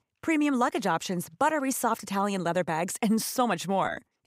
premium luggage options, buttery soft Italian leather bags, and so much more.